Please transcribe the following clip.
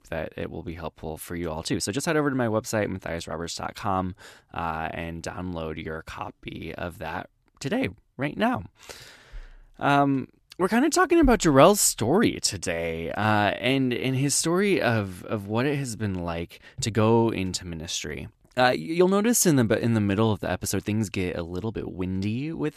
that it will be helpful for you all too. So just head over to my website, matthiasroberts.com, uh, and download your copy of that today, right now. Um, we're kind of talking about Jarrell's story today uh, and, and his story of, of what it has been like to go into ministry. Uh you'll notice in the in the middle of the episode things get a little bit windy with